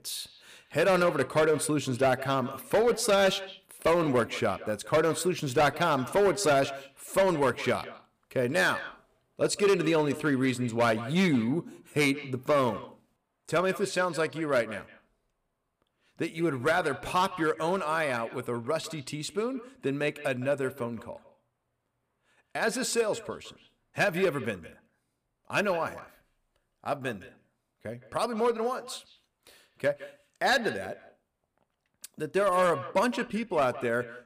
head on over to Cardonesolutions.com forward slash phone workshop. That's Cardonesolutions.com forward slash phone workshop. Okay, now. Let's get into the only three reasons why you hate the phone. Tell me if this sounds like you right now that you would rather pop your own eye out with a rusty teaspoon than make another phone call. As a salesperson, have you ever been there? I know I have. I've been there, okay? Probably more than once, okay? Add to that, that there are a bunch of people out there